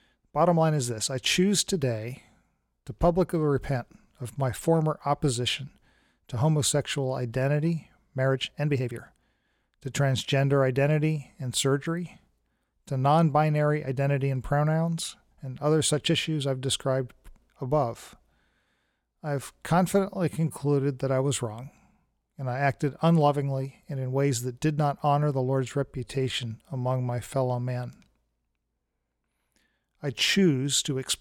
Bottom line is this I choose today to publicly repent of my former opposition to homosexual identity, marriage, and behavior. To transgender identity and surgery, to non-binary identity and pronouns, and other such issues I've described above, I've confidently concluded that I was wrong, and I acted unlovingly and in ways that did not honor the Lord's reputation among my fellow man. I choose to